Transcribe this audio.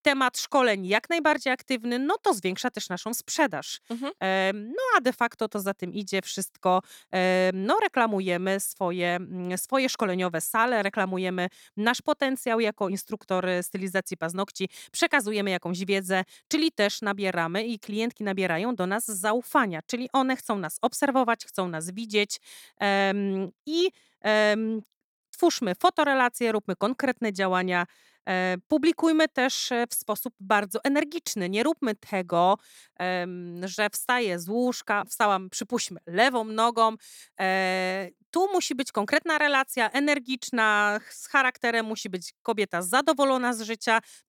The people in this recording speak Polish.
temat szkoleń jak najbardziej aktywny, no to zwiększa też naszą sprzedaż. Mhm. E, no a de facto to za tym idzie wszystko. E, no, reklamujemy swoje, swoje szkoleniowe sale. Reklamujemy nasz potencjał jako instruktory stylizacji paznokci, przekazujemy jakąś wiedzę, czyli też nabieramy i klientki nabierają do nas zaufania, czyli one chcą nas obserwować, chcą nas widzieć. Um, I um, twórzmy fotorelacje, róbmy konkretne działania. Publikujmy też w sposób bardzo energiczny. Nie róbmy tego, że wstaję z łóżka, wstałam przypuśćmy lewą nogą. Tu musi być konkretna relacja, energiczna, z charakterem, musi być kobieta zadowolona z życia.